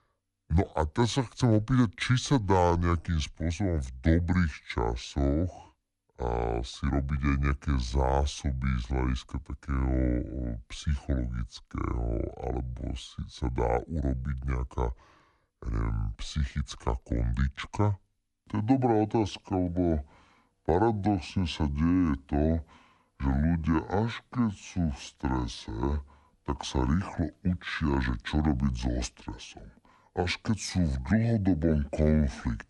No a teraz sa chcem opýtať, či sa dá nejakým spôsobom v dobrých časoch a si robiť aj nejaké zásoby z hľadiska takého psychologického alebo si sa dá urobiť nejaká ja neviem, psychická kondička? To je dobrá otázka, lebo paradoxne sa deje to, že ľudia až keď sú v strese, tak sa rýchlo učia, že čo robiť so stresom. Až keď sú v dlhodobom